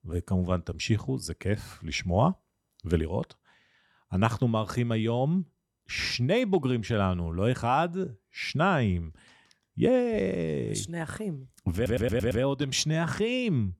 וכמובן תמשיכו, זה כיף לשמוע ולראות. אנחנו מארחים היום שני בוגרים שלנו, לא אחד, שניים. ייי. ושני אחים. ועוד הם שני אחים.